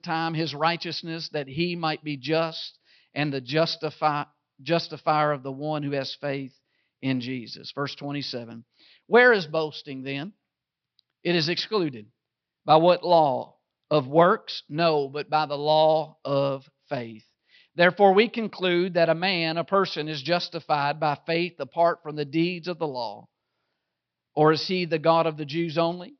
time His righteousness that He might be just and the justified. Justifier of the one who has faith in Jesus. Verse 27. Where is boasting then? It is excluded. By what law? Of works? No, but by the law of faith. Therefore, we conclude that a man, a person, is justified by faith apart from the deeds of the law. Or is he the God of the Jews only?